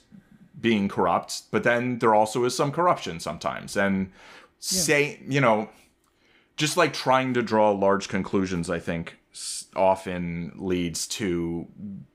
being corrupt but then there also is some corruption sometimes and yeah. say you know just like trying to draw large conclusions i think often leads to